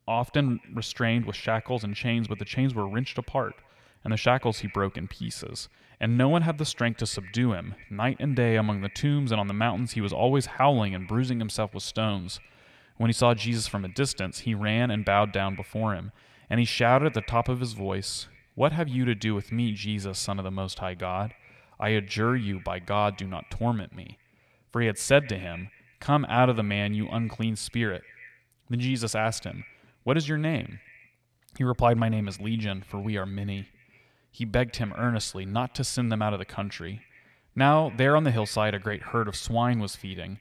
often restrained with shackles and chains but the chains were wrenched apart. And the shackles he broke in pieces. And no one had the strength to subdue him. Night and day among the tombs and on the mountains he was always howling and bruising himself with stones. When he saw Jesus from a distance, he ran and bowed down before him. And he shouted at the top of his voice, What have you to do with me, Jesus, Son of the Most High God? I adjure you, by God, do not torment me. For he had said to him, Come out of the man, you unclean spirit. Then Jesus asked him, What is your name? He replied, My name is Legion, for we are many. He begged him earnestly not to send them out of the country. Now, there on the hillside a great herd of swine was feeding,